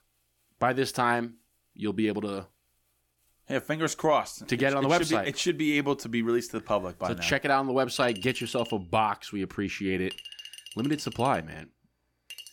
By this time, you'll be able to Yeah, fingers crossed. To get it, it on the it website, should be, it should be able to be released to the public by So now. check it out on the website. Get yourself a box. We appreciate it. Limited supply, man.